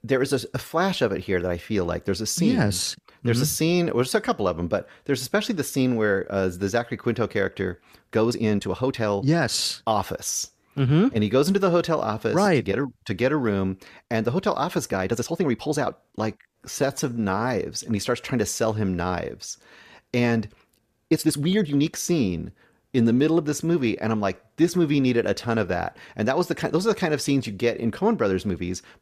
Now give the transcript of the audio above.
there is a flash of it here that I feel like. There's a scene. Yes. Mm-hmm. There's a scene. or well, just a couple of them, but there's especially the scene where uh, the Zachary Quinto character goes into a hotel yes. office, mm-hmm. and he goes into the hotel office right. to get a to get a room, and the hotel office guy does this whole thing where he pulls out like sets of knives and he starts trying to sell him knives, and it's this weird, unique scene. In the middle of this movie, and I'm like, this movie needed a ton of that, and that was the kind. Those are the kind of scenes you get in Coen Brothers movies,